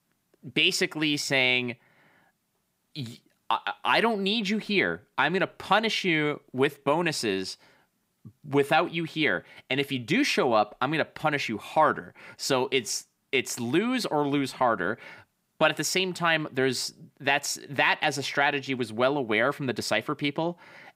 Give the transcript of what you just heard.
basically saying i, I don't need you here i'm going to punish you with bonuses without you here and if you do show up i'm going to punish you harder so it's it's lose or lose harder but at the same time there's that's that as a strategy was well aware from the decipher people